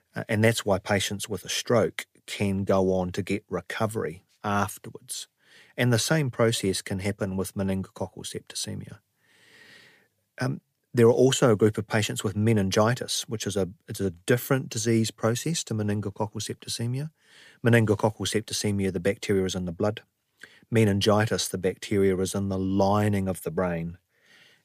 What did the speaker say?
and that's why patients with a stroke can go on to get recovery afterwards. And the same process can happen with meningococcal septicemia. Um, there are also a group of patients with meningitis, which is a it's a different disease process to meningococcal septicemia. Meningococcal septicemia, the bacteria is in the blood. Meningitis, the bacteria is in the lining of the brain.